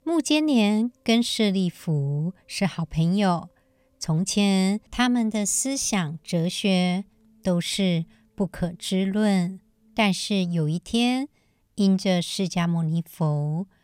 木尖莲跟舍利弗是好朋友，从前他们的思想哲学都是。不可知论，但是有一天，因着释迦牟尼佛